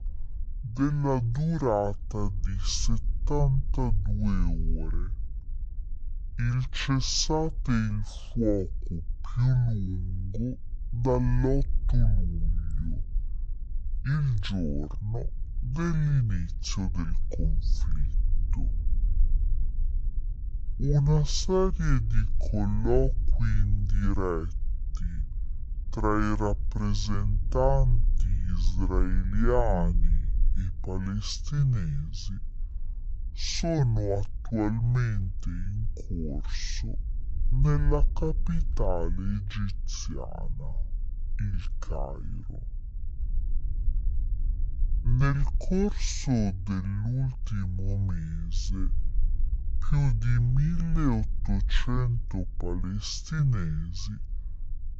della durata di 72 ore, il cessate il fuoco più lungo dall'8 luglio, il giorno dell'inizio del conflitto. Una serie di colloqui indiretti tra i rappresentanti israeliani e palestinesi. Sono attualmente in corso nella capitale egiziana, il Cairo. Nel corso dell'ultimo mese, più di 1.800 palestinesi